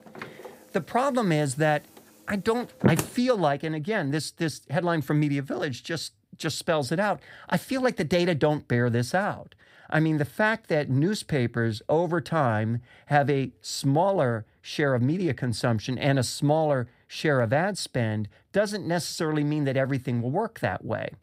The problem is that. I don't. I feel like, and again, this this headline from Media Village just just spells it out. I feel like the data don't bear this out. I mean, the fact that newspapers over time have a smaller share of media consumption and a smaller share of ad spend doesn't necessarily mean that everything will work that way.